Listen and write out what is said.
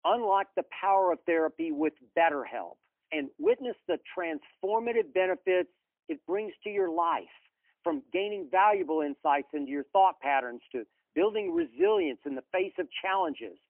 Unlock the power of therapy with better help and witness the transformative benefits it brings to your life. From gaining valuable insights into your thought patterns to building resilience in the face of challenges,